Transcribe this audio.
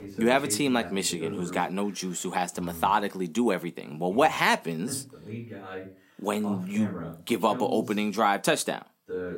you have a team like Michigan who's got no juice who has to methodically do everything. Well what happens when you give up an opening drive touchdown?